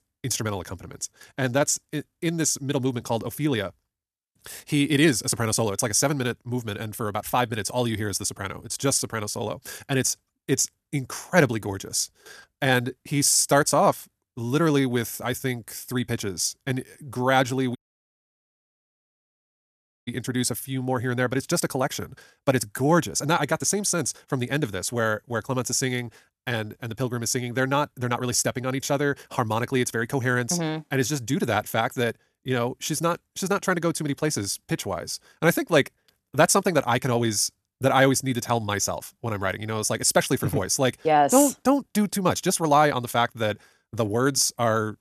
instrumental accompaniment and that's in this middle movement called Ophelia he it is a soprano solo it's like a seven minute movement and for about five minutes all you hear is the soprano it's just soprano solo and it's it's incredibly gorgeous and he starts off. Literally with I think three pitches. And gradually we introduce a few more here and there, but it's just a collection. But it's gorgeous. And that I got the same sense from the end of this where where Clemence is singing and and the pilgrim is singing. They're not they're not really stepping on each other harmonically. It's very coherent. Mm-hmm. And it's just due to that fact that, you know, she's not she's not trying to go too many places pitch wise. And I think like that's something that I can always, that I always need to tell myself when I'm writing, you know, it's like, especially for mm-hmm. voice, like yes. don't, don't do too much. Just rely on the fact that the words are